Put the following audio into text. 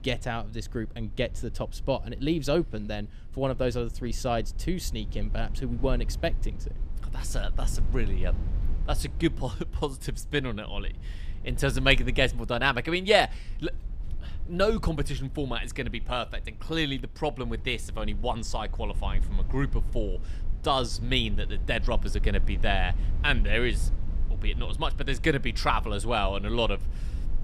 get out of this group and get to the top spot. And it leaves open then for one of those other three sides to sneak in perhaps who we weren't expecting to. That's a that's a really um that's a good po- positive spin on it, Ollie. In terms of making the game more dynamic. I mean, yeah, l- no competition format is going to be perfect, and clearly the problem with this of only one side qualifying from a group of four does mean that the dead rubbers are going to be there, and there is, albeit not as much, but there's going to be travel as well and a lot of.